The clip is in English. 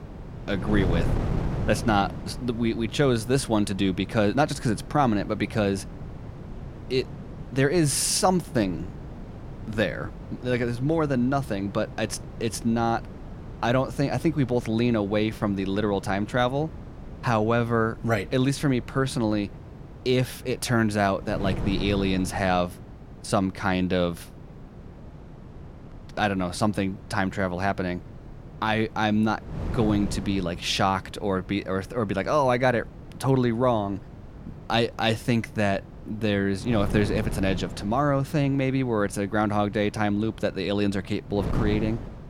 agree with that's not, we, we chose this one to do because, not just because it's prominent, but because it, there is something there. Like there's more than nothing, but it's, it's not, I don't think, I think we both lean away from the literal time travel. However, right. At least for me personally, if it turns out that like the aliens have some kind of, I don't know, something time travel happening, I, I'm not going to be like shocked or be or, or be like oh i got it totally wrong i i think that there's you know if there's if it's an edge of tomorrow thing maybe where it's a groundhog day time loop that the aliens are capable of creating